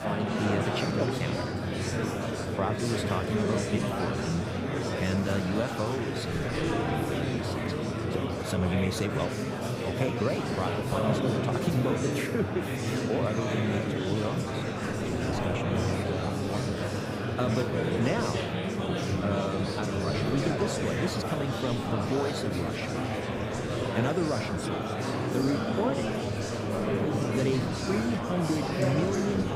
find at the uh, the checkout counter. Pravda was talking about Bigfoot and and uh, UFOs and and and uh, these things. So some of you may say, well. Okay, great. Pravda finally started talking about the truth. or others of you may just roll your eyes, which was a discussion we had uh, a little while ago. Uh, but now, um, out of Russia, we get this story. This is coming from the Voice of Russia and other Russian sources. They're reporting that a 300 million